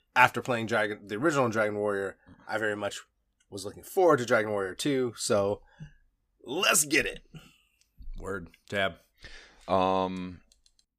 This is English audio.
After playing Dragon the original Dragon Warrior, I very much was looking forward to Dragon Warrior two, so let's get it. Word. Tab. Um